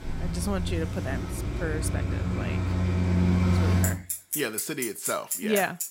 i just want you to put that in perspective like it was really her yeah the city itself yeah, yeah.